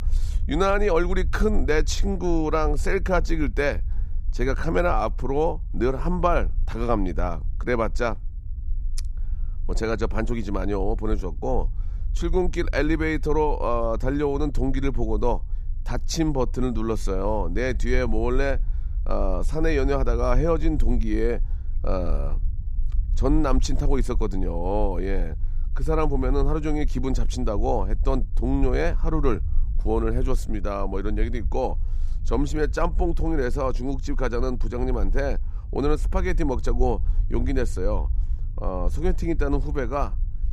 유난히 얼굴이 큰내 친구랑 셀카 찍을 때 제가 카메라 앞으로 늘한발 다가갑니다. 그래봤자 뭐 제가 저 반쪽이지만요 보내주셨고 출근길 엘리베이터로 어, 달려오는 동기를 보고도 닫힌 버튼을 눌렀어요. 내 뒤에 몰래 어, 산에 연애하다가 헤어진 동기에 어, 전 남친 타고 있었거든요. 예. 그 사람 보면 하루 종일 기분 잡친다고 했던 동료의 하루를 구원을 해줬습니다. 뭐 이런 얘기도 있고 점심에 짬뽕 통일해서 중국집 가자는 부장님한테 오늘은 스파게티 먹자고 용기 냈어요. 어, 소개팅 있다는 후배가